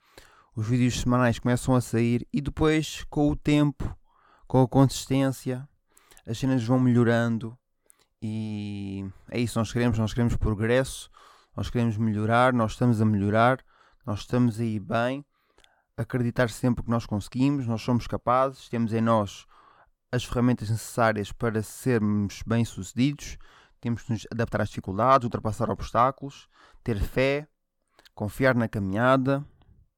Os vídeos semanais começam a sair e depois, com o tempo, com a consistência, as cenas vão melhorando e é isso nós queremos, nós queremos progresso, nós queremos melhorar, nós estamos a melhorar, nós estamos a ir bem. A acreditar sempre que nós conseguimos, nós somos capazes, temos em nós as ferramentas necessárias para sermos bem sucedidos, temos de nos adaptar às dificuldades, ultrapassar obstáculos, ter fé, confiar na caminhada.